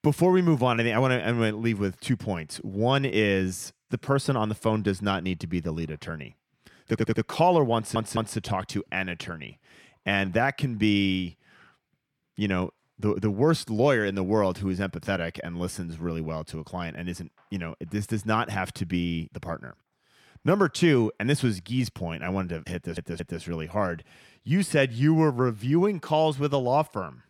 before we move on i think I want, to, I want to leave with two points one is the person on the phone does not need to be the lead attorney the caller wants to talk to an attorney and that can be you know the the worst lawyer in the world who is empathetic and listens really well to a client and isn't you know this does not have to be the partner number two, and this was gee's point. I wanted to hit this really hard. you said you were reviewing calls with a law firm,